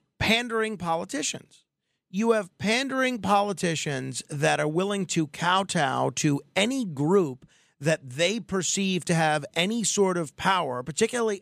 pandering politicians. You have pandering politicians that are willing to kowtow to any group that they perceive to have any sort of power, particularly